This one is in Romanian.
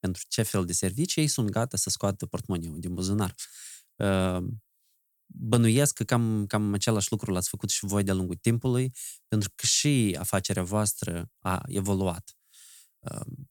ce fel de servicii, ei sunt gata să scoată portmoniul din buzunar. Bănuiesc că cam, cam același lucru l-ați făcut și voi de-a lungul timpului, pentru că și afacerea voastră a evoluat.